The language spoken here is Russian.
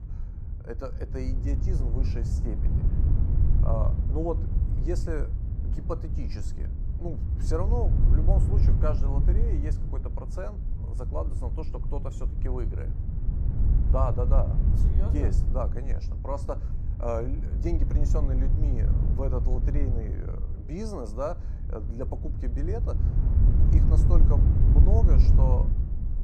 это это идиотизм высшей степени. А, Но ну вот если гипотетически, ну все равно в любом случае в каждой лотерее есть какой-то процент закладывается на то, что кто-то все-таки выиграет. Да, да, да. Серьезно? Есть, да, конечно. Просто деньги, принесенные людьми в этот лотерейный бизнес да, для покупки билета, их настолько много, что